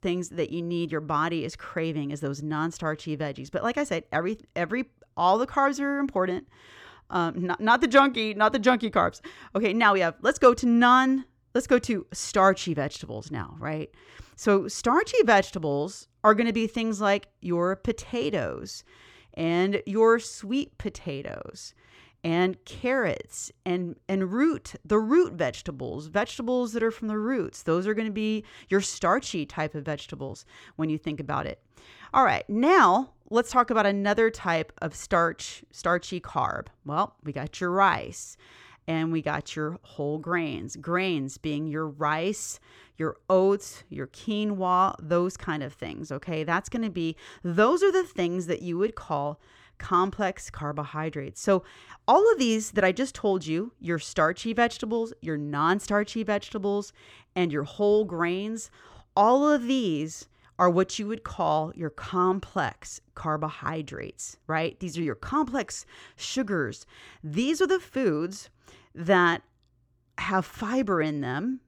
things that you need. Your body is craving is those non-starchy veggies. But like I said, every every all the carbs are important. Um Not not the junky, not the junky carbs. Okay, now we have. Let's go to none. Let's go to starchy vegetables now, right? So, starchy vegetables are gonna be things like your potatoes and your sweet potatoes and carrots and, and root, the root vegetables, vegetables that are from the roots. Those are gonna be your starchy type of vegetables when you think about it. All right, now let's talk about another type of starch, starchy carb. Well, we got your rice and we got your whole grains. Grains being your rice, your oats, your quinoa, those kind of things, okay? That's going to be those are the things that you would call complex carbohydrates. So, all of these that I just told you, your starchy vegetables, your non-starchy vegetables, and your whole grains, all of these Are what you would call your complex carbohydrates, right? These are your complex sugars. These are the foods that. Have fiber in them,